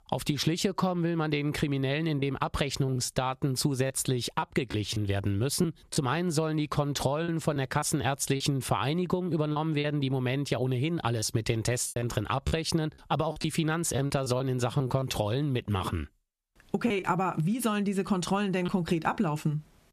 Auf die Schliche kommen will man den Kriminellen, indem Abrechnungsdaten zusätzlich abgeglichen werden müssen. Zum einen sollen die Kontrollen von der Kassenärztlichen Vereinigung übernommen werden, die im Moment ja ohnehin alles mit den Testzentren abrechnen. Aber auch die Finanzämter sollen in Sachen Kontrollen mitmachen. Okay, aber wie sollen diese Kontrollen denn konkret ablaufen?